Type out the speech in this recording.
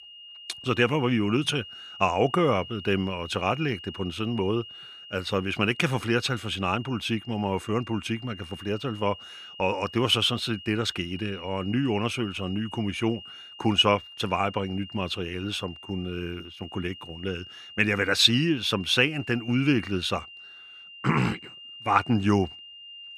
Så derfor var vi nødt til at afgøre dem og tilrettelægge det på en sådan måde. Altså hvis man ikke kan få flertal for sin egen politik, må man jo føre en politik, man kan få flertal for. Og, og det var så sådan set det, der skete. Og nye ny og en ny kommission kunne så tilvejebringe nyt materiale, som kunne, øh, som kunne lægge grundlaget. Men jeg vil da sige, som sagen den udviklede sig, var den jo,